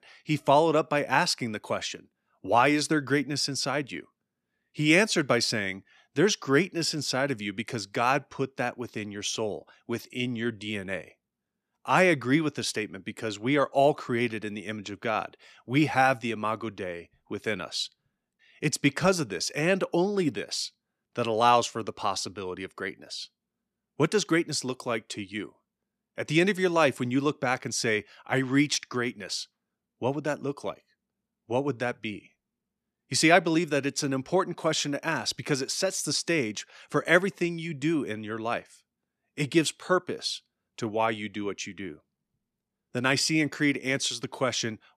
he followed up by asking the question, Why is there greatness inside you? He answered by saying, There's greatness inside of you because God put that within your soul, within your DNA. I agree with the statement because we are all created in the image of God. We have the Imago Dei within us. It's because of this and only this that allows for the possibility of greatness. What does greatness look like to you? At the end of your life, when you look back and say, I reached greatness, what would that look like? What would that be? You see, I believe that it's an important question to ask because it sets the stage for everything you do in your life. It gives purpose to why you do what you do. The Nicene Creed answers the question,